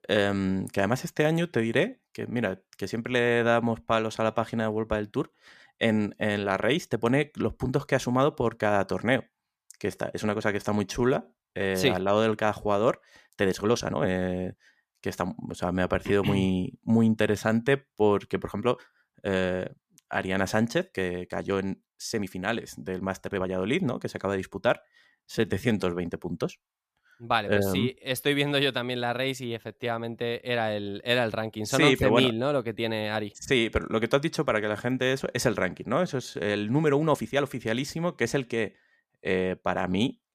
que además este año te diré que mira, que siempre le damos palos a la página de Wolpa del Tour, en, en la raíz te pone los puntos que ha sumado por cada torneo, que está, es una cosa que está muy chula eh, sí. al lado del cada jugador. Te desglosa, ¿no? Eh, que está, o sea, Me ha parecido muy, muy interesante porque, por ejemplo, eh, Ariana Sánchez, que cayó en semifinales del Máster de Valladolid, ¿no? Que se acaba de disputar, 720 puntos. Vale, pues eh, sí, estoy viendo yo también la race y efectivamente era el, era el ranking, son sí, 11.000, bueno, ¿no? Lo que tiene Ari. Sí, pero lo que tú has dicho para que la gente es, es el ranking, ¿no? Eso es el número uno oficial, oficialísimo, que es el que eh, para mí